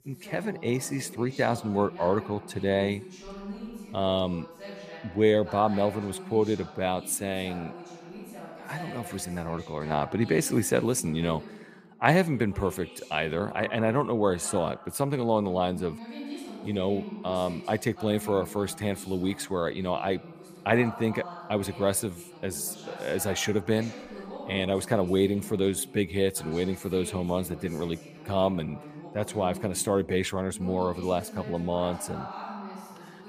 in Kevin Acey's 3,000-word article today um, where Bob Melvin was quoted about saying, I don't know if it was in that article or not, but he basically said, listen, you know, I haven't been perfect either. I, and I don't know where I saw it, but something along the lines of, you know, um, I take blame for our first handful of weeks where you know, I, I didn't think I was aggressive as as I should have been and I was kind of waiting for those big hits and waiting for those home runs that didn't really come and that's why I've kind of started base runners more over the last couple of months and